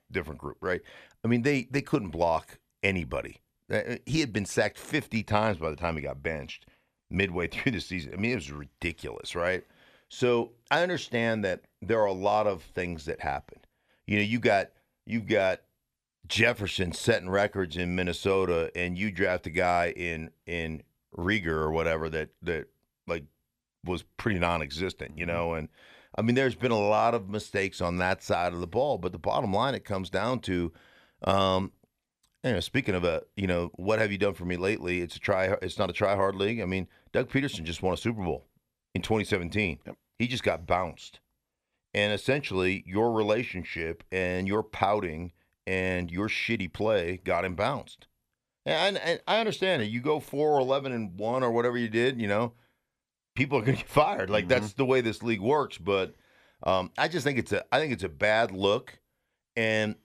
different group, right? I mean, they they couldn't block anybody. He had been sacked fifty times by the time he got benched midway through the season. I mean, it was ridiculous, right? So I understand that there are a lot of things that happen. You know, you got you've got Jefferson setting records in Minnesota and you draft a guy in in Rieger or whatever that, that like was pretty non existent, you know, and I mean there's been a lot of mistakes on that side of the ball, but the bottom line it comes down to um, you know, speaking of a, you know, what have you done for me lately? It's a try it's not a try hard league. I mean, Doug Peterson just won a Super Bowl in twenty seventeen. Yep. He just got bounced, and essentially your relationship and your pouting and your shitty play got him bounced. And I, and I understand it. You go four or eleven and one or whatever you did. You know, people are going to get fired. Like mm-hmm. that's the way this league works. But um, I just think it's a I think it's a bad look. And